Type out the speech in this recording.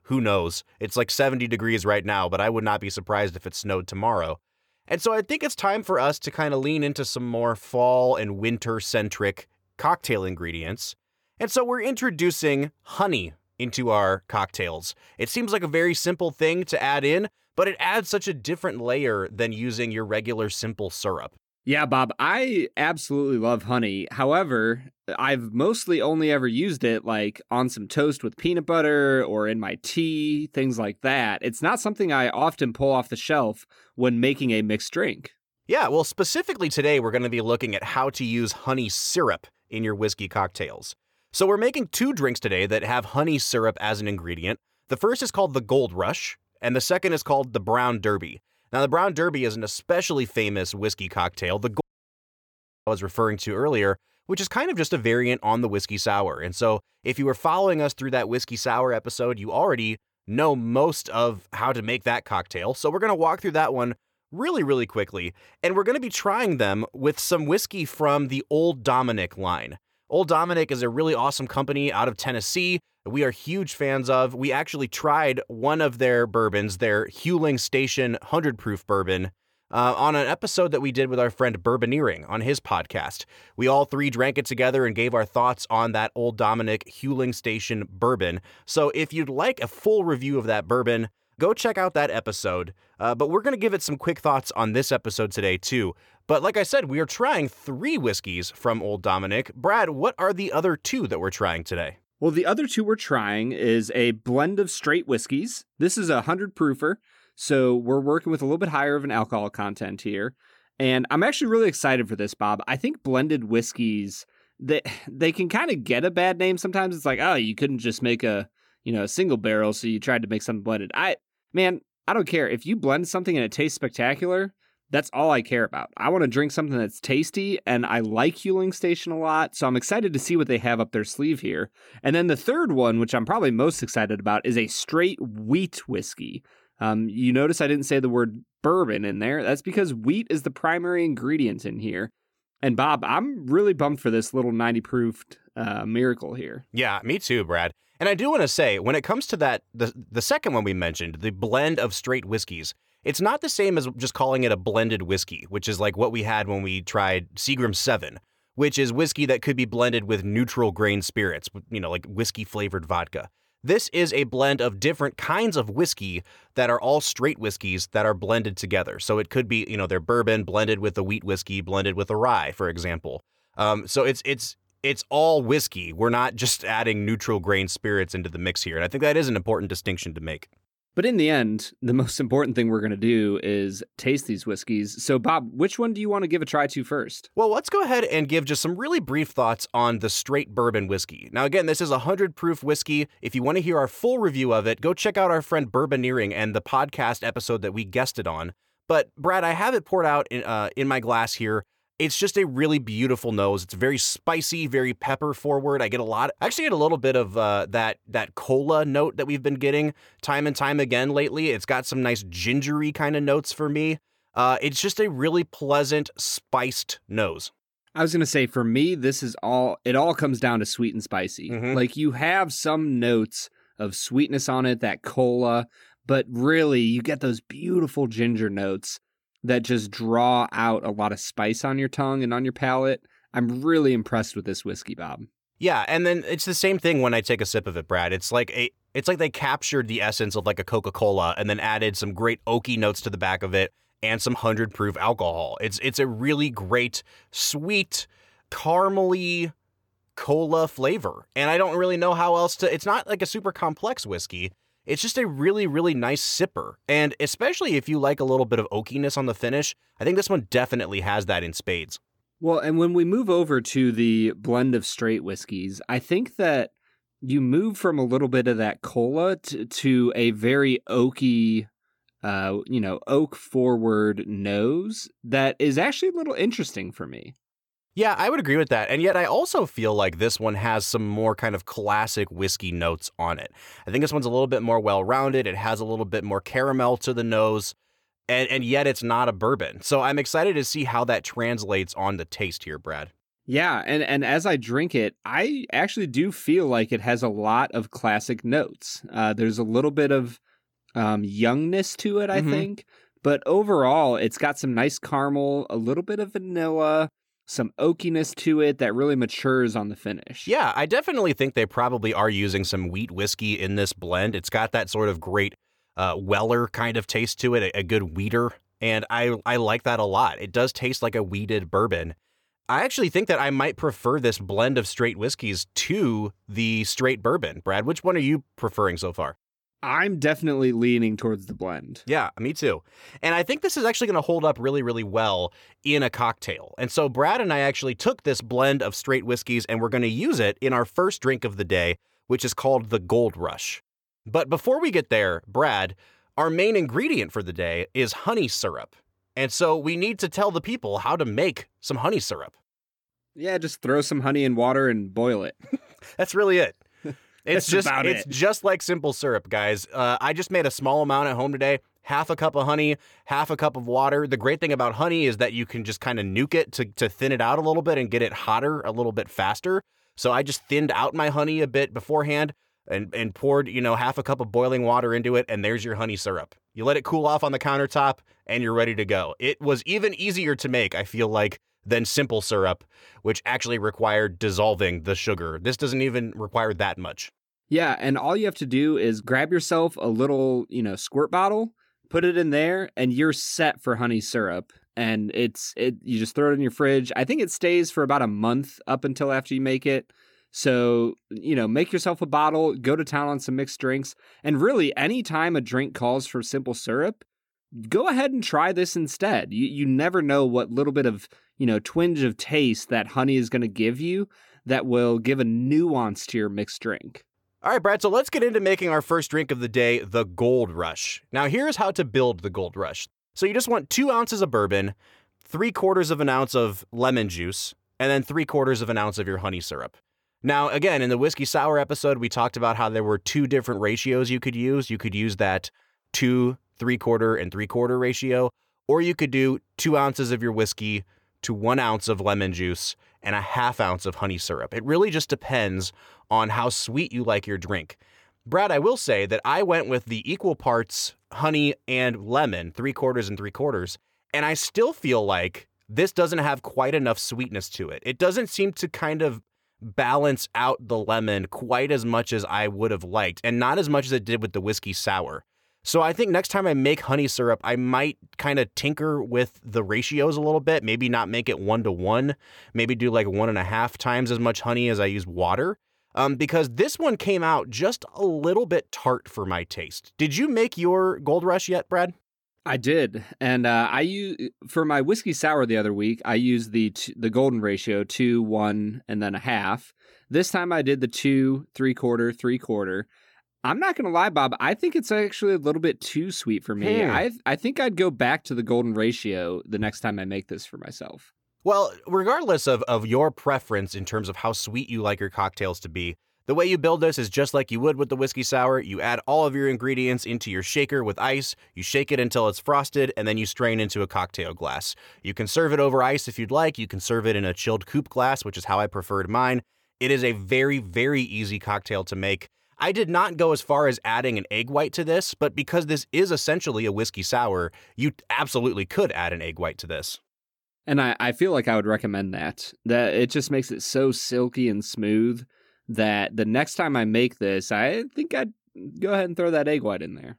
Who knows? It's like 70 degrees right now, but I would not be surprised if it snowed tomorrow. And so I think it's time for us to kind of lean into some more fall and winter centric cocktail ingredients. And so we're introducing honey into our cocktails. It seems like a very simple thing to add in, but it adds such a different layer than using your regular simple syrup. Yeah, Bob, I absolutely love honey. However, I've mostly only ever used it like on some toast with peanut butter or in my tea, things like that. It's not something I often pull off the shelf when making a mixed drink. Yeah, well, specifically today, we're going to be looking at how to use honey syrup in your whiskey cocktails. So we're making two drinks today that have honey syrup as an ingredient. The first is called the Gold Rush, and the second is called the Brown Derby. Now, the Brown Derby is an especially famous whiskey cocktail. The Gold I was referring to earlier, which is kind of just a variant on the Whiskey Sour. And so, if you were following us through that Whiskey Sour episode, you already know most of how to make that cocktail. So, we're going to walk through that one really, really quickly. And we're going to be trying them with some whiskey from the Old Dominic line. Old Dominic is a really awesome company out of Tennessee that we are huge fans of. We actually tried one of their bourbons, their Hewling Station 100 Proof Bourbon, uh, on an episode that we did with our friend Bourboneering on his podcast. We all three drank it together and gave our thoughts on that Old Dominic Hewling Station bourbon. So if you'd like a full review of that bourbon, Go check out that episode, uh, but we're going to give it some quick thoughts on this episode today too. But like I said, we are trying three whiskeys from Old Dominic. Brad, what are the other two that we're trying today? Well, the other two we're trying is a blend of straight whiskeys. This is a hundred proofer, so we're working with a little bit higher of an alcohol content here. And I'm actually really excited for this, Bob. I think blended whiskeys they they can kind of get a bad name sometimes. It's like oh, you couldn't just make a you know a single barrel, so you tried to make something blended. I Man, I don't care. If you blend something and it tastes spectacular, that's all I care about. I want to drink something that's tasty and I like Hewling Station a lot. So I'm excited to see what they have up their sleeve here. And then the third one, which I'm probably most excited about, is a straight wheat whiskey. Um, you notice I didn't say the word bourbon in there. That's because wheat is the primary ingredient in here. And Bob, I'm really bummed for this little ninety-proofed uh, miracle here. Yeah, me too, Brad. And I do want to say, when it comes to that, the the second one we mentioned, the blend of straight whiskeys, it's not the same as just calling it a blended whiskey, which is like what we had when we tried Seagram Seven, which is whiskey that could be blended with neutral grain spirits, you know, like whiskey flavored vodka. This is a blend of different kinds of whiskey that are all straight whiskeys that are blended together. So it could be, you know, they're bourbon blended with the wheat whiskey, blended with a rye, for example. Um, so it's it's it's all whiskey. We're not just adding neutral grain spirits into the mix here. And I think that is an important distinction to make. But in the end, the most important thing we're going to do is taste these whiskeys. So, Bob, which one do you want to give a try to first? Well, let's go ahead and give just some really brief thoughts on the straight bourbon whiskey. Now, again, this is a hundred proof whiskey. If you want to hear our full review of it, go check out our friend Bourboneering and the podcast episode that we guested on. But, Brad, I have it poured out in, uh, in my glass here. It's just a really beautiful nose. It's very spicy, very pepper forward. I get a lot. I actually get a little bit of uh, that that cola note that we've been getting time and time again lately. It's got some nice gingery kind of notes for me. Uh, it's just a really pleasant spiced nose. I was gonna say for me, this is all. It all comes down to sweet and spicy. Mm-hmm. Like you have some notes of sweetness on it, that cola, but really you get those beautiful ginger notes. That just draw out a lot of spice on your tongue and on your palate. I'm really impressed with this whiskey, Bob. Yeah, and then it's the same thing when I take a sip of it, Brad. It's like a, it's like they captured the essence of like a Coca-Cola and then added some great oaky notes to the back of it and some hundred-proof alcohol. It's it's a really great sweet, caramely cola flavor. And I don't really know how else to it's not like a super complex whiskey. It's just a really, really nice sipper. And especially if you like a little bit of oakiness on the finish, I think this one definitely has that in spades. Well, and when we move over to the blend of straight whiskeys, I think that you move from a little bit of that cola to, to a very oaky, uh, you know, oak forward nose that is actually a little interesting for me. Yeah, I would agree with that, and yet I also feel like this one has some more kind of classic whiskey notes on it. I think this one's a little bit more well rounded. It has a little bit more caramel to the nose, and, and yet it's not a bourbon. So I'm excited to see how that translates on the taste here, Brad. Yeah, and and as I drink it, I actually do feel like it has a lot of classic notes. Uh, there's a little bit of um, youngness to it, I mm-hmm. think, but overall, it's got some nice caramel, a little bit of vanilla. Some oakiness to it that really matures on the finish. Yeah, I definitely think they probably are using some wheat whiskey in this blend. It's got that sort of great uh, Weller kind of taste to it, a good weeder. And I, I like that a lot. It does taste like a weeded bourbon. I actually think that I might prefer this blend of straight whiskeys to the straight bourbon. Brad, which one are you preferring so far? I'm definitely leaning towards the blend. Yeah, me too. And I think this is actually going to hold up really, really well in a cocktail. And so Brad and I actually took this blend of straight whiskeys and we're going to use it in our first drink of the day, which is called the Gold Rush. But before we get there, Brad, our main ingredient for the day is honey syrup. And so we need to tell the people how to make some honey syrup. Yeah, just throw some honey in water and boil it. That's really it. It's That's just it. it's just like simple syrup, guys. Uh, I just made a small amount at home today: half a cup of honey, half a cup of water. The great thing about honey is that you can just kind of nuke it to to thin it out a little bit and get it hotter a little bit faster. So I just thinned out my honey a bit beforehand and and poured you know half a cup of boiling water into it, and there's your honey syrup. You let it cool off on the countertop, and you're ready to go. It was even easier to make, I feel like, than simple syrup, which actually required dissolving the sugar. This doesn't even require that much. Yeah, and all you have to do is grab yourself a little, you know, squirt bottle, put it in there and you're set for honey syrup. And it's it you just throw it in your fridge. I think it stays for about a month up until after you make it. So, you know, make yourself a bottle, go to town on some mixed drinks, and really any time a drink calls for simple syrup, go ahead and try this instead. You you never know what little bit of, you know, twinge of taste that honey is going to give you that will give a nuance to your mixed drink. All right, Brad, so let's get into making our first drink of the day, the Gold Rush. Now, here's how to build the Gold Rush. So, you just want two ounces of bourbon, three quarters of an ounce of lemon juice, and then three quarters of an ounce of your honey syrup. Now, again, in the whiskey sour episode, we talked about how there were two different ratios you could use. You could use that two, three quarter, and three quarter ratio, or you could do two ounces of your whiskey. To one ounce of lemon juice and a half ounce of honey syrup. It really just depends on how sweet you like your drink. Brad, I will say that I went with the equal parts honey and lemon, three quarters and three quarters, and I still feel like this doesn't have quite enough sweetness to it. It doesn't seem to kind of balance out the lemon quite as much as I would have liked, and not as much as it did with the whiskey sour. So I think next time I make honey syrup, I might kind of tinker with the ratios a little bit. Maybe not make it one to one. Maybe do like one and a half times as much honey as I use water, um, because this one came out just a little bit tart for my taste. Did you make your gold rush yet, Brad? I did, and uh, I use for my whiskey sour the other week. I used the t- the golden ratio two one and then a half. This time I did the two three quarter three quarter. I'm not going to lie, Bob. I think it's actually a little bit too sweet for me. Hey. I, th- I think I'd go back to the golden ratio the next time I make this for myself. Well, regardless of of your preference in terms of how sweet you like your cocktails to be, the way you build this is just like you would with the whiskey sour. You add all of your ingredients into your shaker with ice. You shake it until it's frosted, and then you strain into a cocktail glass. You can serve it over ice if you'd like. You can serve it in a chilled coupe glass, which is how I preferred mine. It is a very very easy cocktail to make. I did not go as far as adding an egg white to this, but because this is essentially a whiskey sour, you absolutely could add an egg white to this. And I, I feel like I would recommend that. That it just makes it so silky and smooth that the next time I make this, I think I'd go ahead and throw that egg white in there.